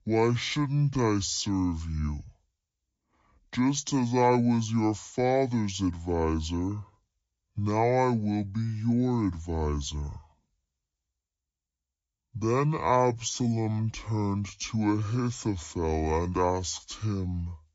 why shouldn't i serve you just as i was your father's adviser now i will be your adviser then absalom turned to ahithophel and asked him